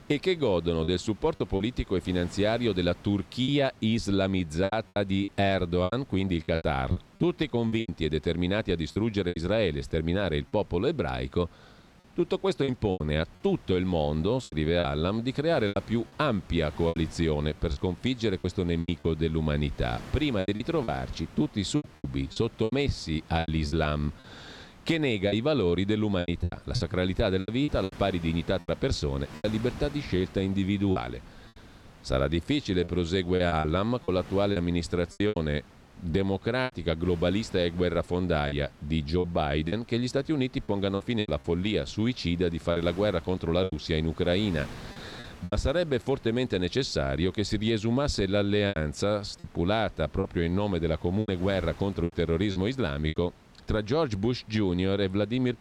e che godono del supporto politico e finanziario della Turchia islamizzata di Erdogan, quindi il Qatar, tutti convinti e determinati a distruggere Israele e sterminare il popolo ebraico. Tutto questo impone a tutto il mondo, scrive Allam, di creare la più ampia coalizione per sconfiggere questo nemico dell'umanità, prima di ritrovarci tutti succubi sottomessi all'Islam che nega i valori dell'umanità, la sacralità della vita, la pari dignità tra persone, la libertà di scelta individuale. Sarà difficile prosegue Allam con l'attuale amministrazione democratica globalista e guerra fondaia di Joe Biden che gli Stati Uniti pongano fine alla follia suicida di fare la guerra contro la Russia in Ucraina ma sarebbe fortemente necessario che si riesumasse l'alleanza stipulata proprio in nome della comune guerra contro il terrorismo islamico tra George Bush Jr. e Vladimir